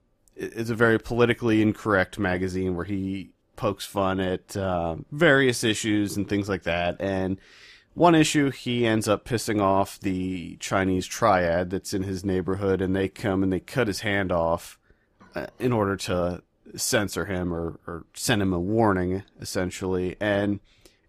is a very politically incorrect magazine where he pokes fun at uh, various issues and things like that and. One issue, he ends up pissing off the Chinese triad that's in his neighborhood, and they come and they cut his hand off in order to censor him or, or send him a warning, essentially. And